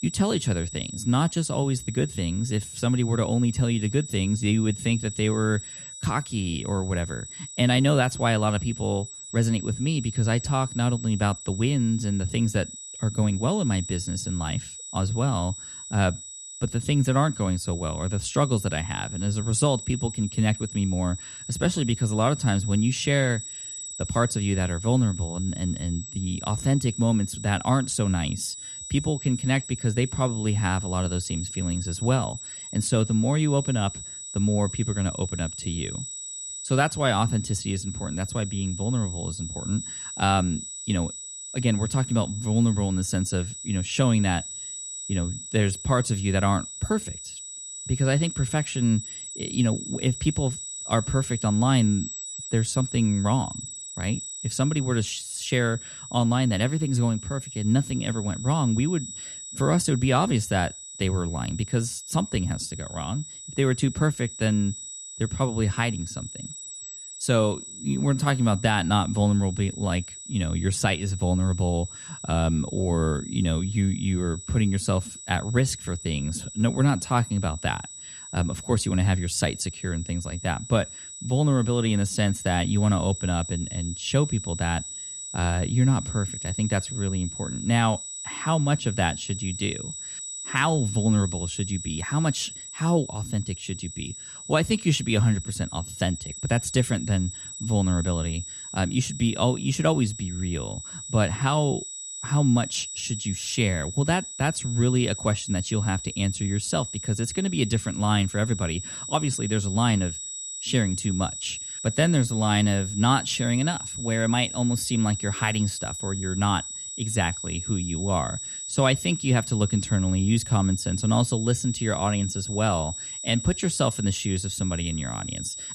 You tell each other things, not just always the good things. If somebody were to only tell you the good things, you would think that they were cocky or whatever. And I know that's why a lot of people resonate with me because I talk not only about the wins and the things that are going well in my business and life as well, uh, but the things that aren't going so well or the struggles that I have. And as a result, people can connect with me more, especially because a lot of times when you share the parts of you that are vulnerable and, and, and the authentic moments that aren't so nice people can connect because they probably have a lot of those same feelings as well and so the more you open up the more people are going to open up to you so that's why authenticity is important that's why being vulnerable is important um, you know again we're talking about vulnerable in the sense of you know showing that you know there's parts of you that aren't perfect because i think perfection you know if people are perfect online there's something wrong right if somebody were to sh- share online that everything's going perfect and nothing ever went wrong we would for us it would be obvious that they were lying because something has to go wrong if they were too perfect then they're probably hiding something so we're talking about that, not vulnerability. Like you know, your site is vulnerable, um, or you know, you you are putting yourself at risk for things. No, we're not talking about that. Um, of course, you want to have your site secure and things like that. But vulnerability, in the sense that you want to open up and and show people that uh, you're not perfect, I think that's really important. Now, how much of that should you do? How vulnerable should you be? How much? How authentic should you be? Well, I think you should be 100% authentic, but that's different than vulnerability. Um, you should be. Oh, you should always be real. But how? How much should you share? Well, that that's really a question that you'll have to answer yourself because it's going to be a different line for everybody. Obviously, there's a line of sharing too much, but then there's a line of not sharing enough, where it might almost seem like you're hiding stuff or you're not exactly who you are so i think you have to look internally use common sense and also listen to your audience as well and put yourself in the shoes of somebody in your audience